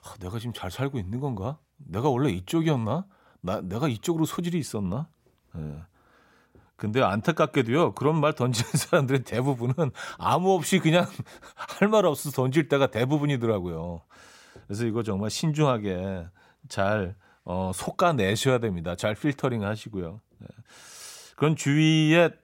내가 지금 잘 살고 있는 건가? 내가 원래 이쪽이었나? 나, 내가 이쪽으로 소질이 있었나? 그런데 예. 안타깝게도요 그런 말 던지는 사람들의 대부분은 아무 없이 그냥 할말 없어서 던질 때가 대부분이더라고요. 그래서 이거 정말 신중하게 잘 어, 속가 내셔야 됩니다. 잘 필터링하시고요. 예. 그런 주위에